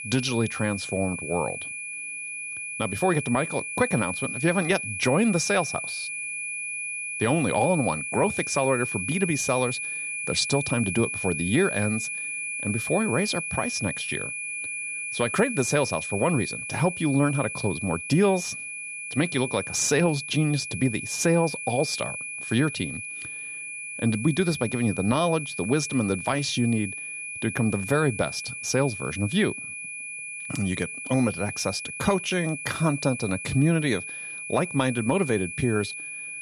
digitally transformed world now before we get to michael a quick announcement if you haven't yet joined the sales house the only all-in-one growth accelerator for b2b sellers there's still time to do it before the year ends and before we raise our price next year so i created the sales house for one reason to help you learn how to close more deals to make you look like a sales genius, to be the sales all-star for your team. And we do this by giving you the knowledge, the wisdom, and the advice you need to become the very best sales version of you. And you get unlimited access to coaching, content, and a community of like-minded, motivated peers